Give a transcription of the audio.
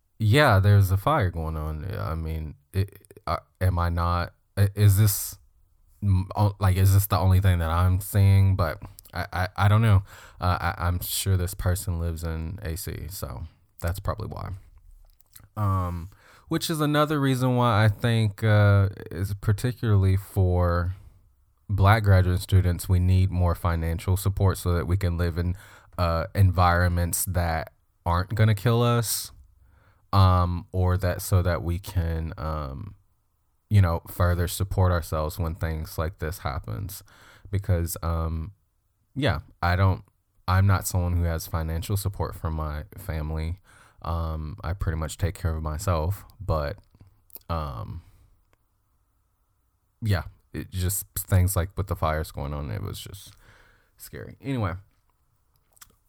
yeah, there's a fire going on. Yeah, I mean, it, I, Am I not? Is this, like, is this the only thing that I'm seeing? But I, I, I don't know. Uh, I I'm sure this person lives in AC, so that's probably why um, which is another reason why i think uh, is particularly for black graduate students we need more financial support so that we can live in uh, environments that aren't gonna kill us um, or that so that we can um, you know further support ourselves when things like this happens because um, yeah i don't I'm not someone who has financial support from my family. Um, I pretty much take care of myself, but um, yeah, it just things like with the fires going on, it was just scary. Anyway,